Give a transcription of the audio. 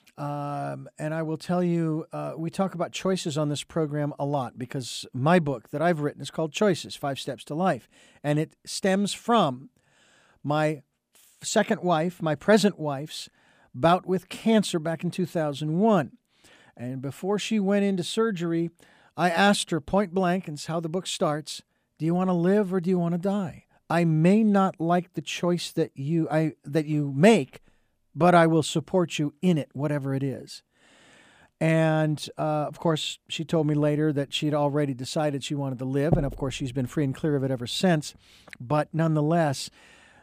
Um, and I will tell you, uh, we talk about choices on this program a lot because my book that I've written is called Choices Five Steps to Life. And it stems from my f- second wife, my present wife's bout with cancer back in 2001. And before she went into surgery, I asked her point blank, and it's how the book starts Do you want to live or do you want to die? I may not like the choice that you, I, that you make. But I will support you in it, whatever it is. And uh, of course, she told me later that she'd already decided she wanted to live. And of course, she's been free and clear of it ever since. But nonetheless,